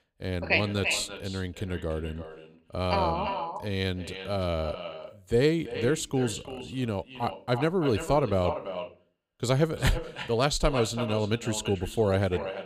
and okay. one that's entering kindergarten um, and uh, they their schools you know I, i've never really thought about because I haven't. The last time I was in an elementary school before I had a